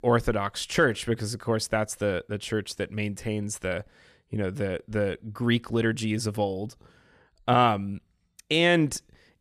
Orthodox Church because, of course, that's the the church that maintains the you know the the greek liturgies of old um, and